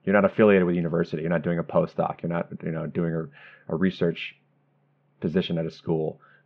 you're not affiliated with a university. You're not doing a postdoc. You're not you know doing a, a research position at a school.